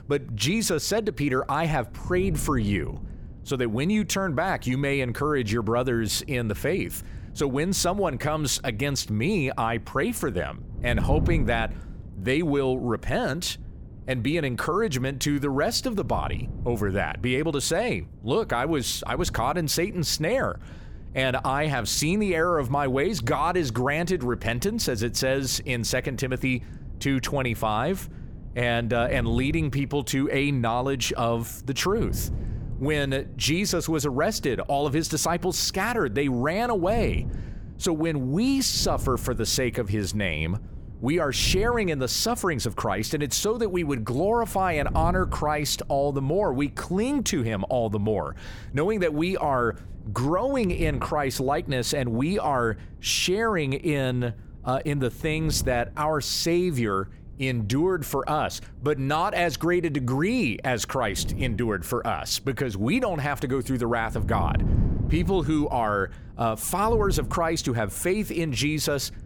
But Jesus said to Peter, I have prayed for you, so that when you turn back, you may encourage your brothers in the faith. So when someone comes against me, I pray for them and hoping that they will repent and be an encouragement to the rest of the body over that. Be able to say, look, I was I was caught in Satan's snare and I have seen the error of my ways. God is granted repentance as it says in 2 Timothy 2:25 and uh, and leading people to a knowledge of the truth when jesus was arrested all of his disciples scattered they ran away so when we suffer for the sake of his name we are sharing in the sufferings of christ and it's so that we would glorify and honor christ all the more we cling to him all the more knowing that we are growing in christ's likeness and we are sharing in uh, in the things that our savior Endured for us, but not as great a degree as Christ endured for us, because we don't have to go through the wrath of God. People who are uh, followers of Christ, who have faith in Jesus,